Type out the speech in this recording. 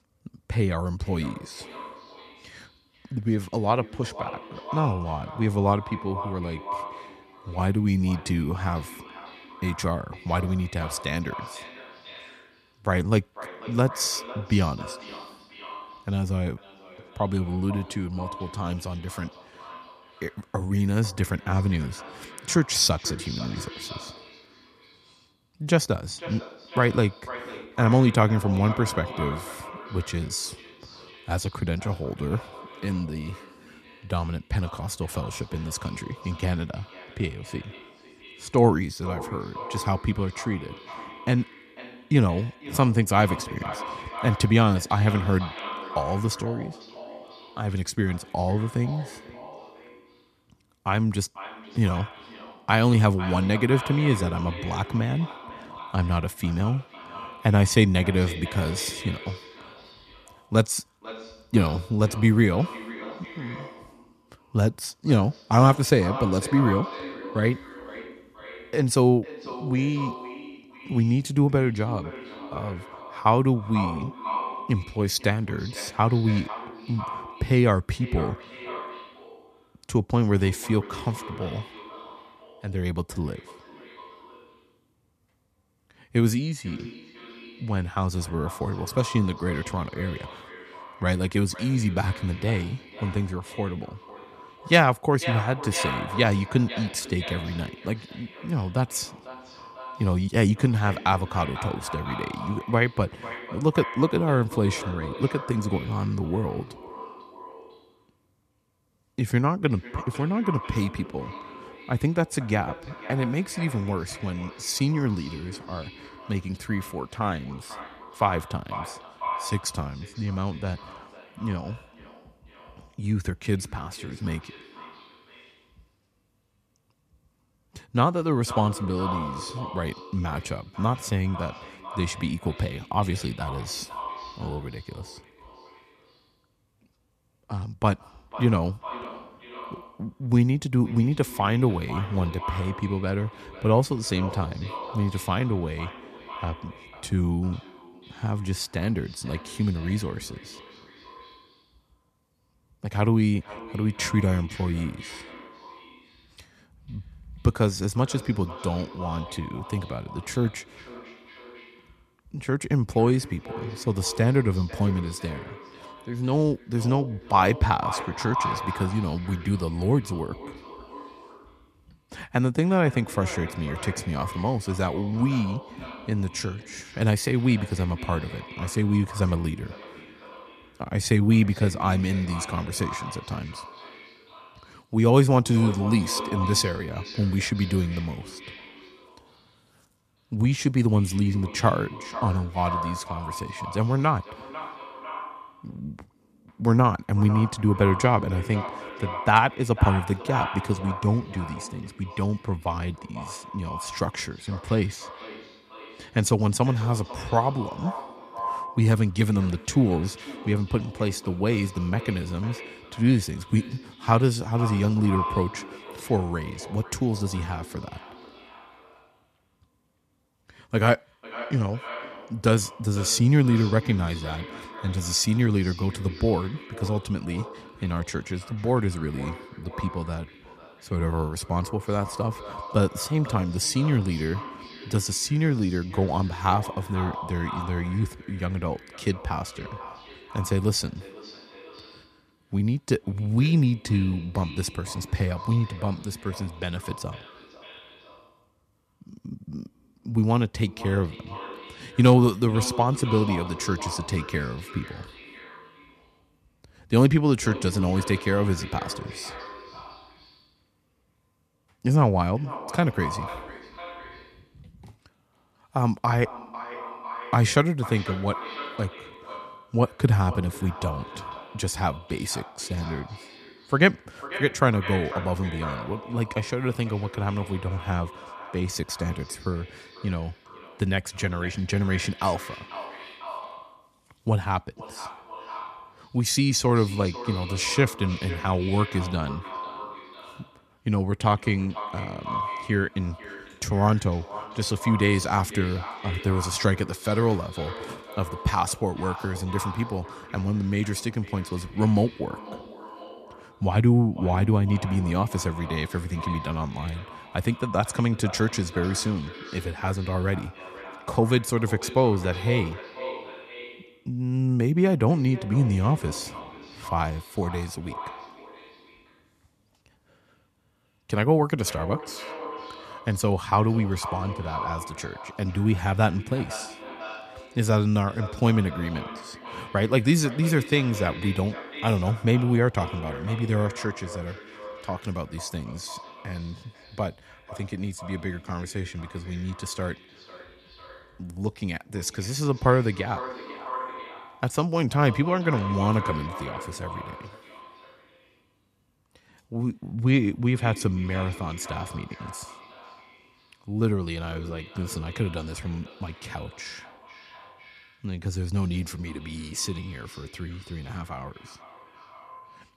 pay our employees we have a lot of pushback not a lot we have a lot of people who are like why do we need to have hr why do we need to have standards right like let's be honest and as i Probably have alluded to it multiple times on different arenas, different avenues. Church sucks at human resources; just does, right? Like, and I am only talking from one perspective, which is as a credential holder in the dominant Pentecostal fellowship in this country, in Canada, the PAOC. Stories that I've heard, just how people are treated, and you know, some things I've experienced. And to be honest, I haven't heard all the stories. I haven't experienced all the things. I'm just you know I only have one negative to me is that I'm a black man, I'm not a female, and I say negative because you know let's you know let's be real let's you know I don't have to say it, but let's be real right and so we we need to do a better job of how do we employ standards, how do we pay our people to a point where they feel comfortable and they're able to live. It was easy when houses were affordable especially in the greater Toronto area right like it was easy back in the day when things were affordable. yeah of course you had to save. yeah you couldn't eat steak every night like you know that's you know yeah you couldn't have avocado toast every day you right but look at look at our inflation rate look at things going on in the world. If you're not gonna, pay, if we're not gonna pay people, I think that's a gap, and it makes it even worse when senior leaders are making three, four times, five times, six times the amount that, you know, youth or kids pastors making. Not that the responsibilities right match up. I'm not saying that they should be equal pay. Obviously, that is a little ridiculous. Uh, but you know we need to do we need to find a way one to pay people better but also at the same time we need to find a way uh, to have just standards like human resources like how do we how do we treat our employees because as much as people don't want to think about it the church, church employs people so the standard of employment is there there's no there's no bypass for churches because you know we do the Lord's work. And the thing that I think frustrates me or ticks me off the most is that we in the church, and I say we because I'm a part of it. I say we because I'm a leader. I say we because I'm in these conversations at times. We always want to do the least in this area when we should be doing the most. We should be the ones leading the charge on a lot of these conversations and we're not. We're not, and we need to do a better job and I think that that is a part of the gap because we don't do these things we don't provide these you know structures in place and so when someone has a problem, we haven't given them the tools we haven't put in place the ways the mechanisms to do these things we how does how does a young leader approach for a raise what tools does he have for that like i you know does does a senior leader recognize that and does a senior leader go to the board? Because ultimately in our churches, the board is really the people that sort of are responsible for that stuff. But at the same time, the senior leader does the senior leader go on behalf of their, their their youth young adult kid pastor and say, Listen, we need to we need to bump this person's pay up. We need to bump this person's benefits up. We want to take care of them. You know, the, the responsibility of the church is to take care of people. The only people the church doesn't always take care of is the pastors. Isn't that wild? It's kinda crazy. Um, I I shudder to think of what like what could happen if we don't just have basic standards. Forget forget trying to go above and beyond. What like I shudder to think of what could happen if we don't have basic standards for, you know, the next generation, generation alpha. What happens? We see sort of like, you know, the shift in, in how work is done. You know, we're talking um, here in Toronto just a few days after uh, there was a strike at the federal level of the passport workers and different people. And one of the major sticking points was remote work. Why do why do I need to be in the office every day if everything can be done online? I think that that's coming to churches very soon if it hasn't already. COVID sort of exposed that. Hey, maybe I don't need to be in the office five four days a week. Can I go work at a Starbucks? And so, how do we respond to that as the church? And do we have that in place? Is that in our employment agreements? Right. Like these are these are things that we don't. I don't know. Maybe we are talking about it. Maybe there are churches that are talking about these things. And but I think it needs to be a bigger conversation because we need to start looking at this because this is a part of the gap. At some point in time, people aren't going to want to come into the office every day. We we we've had some marathon staff meetings, literally, and I was like, listen, I could have done this from my couch because there's no need for me to be sitting here for three three and a half hours